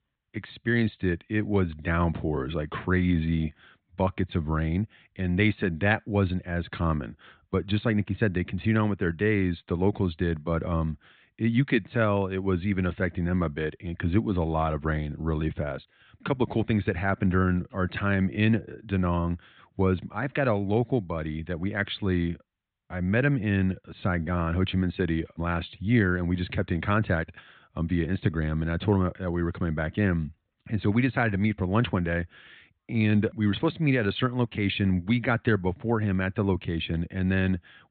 experienced it, it was downpours like crazy buckets of rain, and they said that wasn't as common. But just like Nikki said, they continued on with their days. The locals did, but um, it, you could tell it was even affecting them a bit because it was a lot of rain, really fast. A couple of cool things that happened during our time in Da Nang was I've got a local buddy that we actually I met him in Saigon, Ho Chi Minh City last year, and we just kept in contact um via Instagram. And I told him that we were coming back in, and so we decided to meet for lunch one day. And we were supposed to meet at a certain location. We got there before him at the location, and then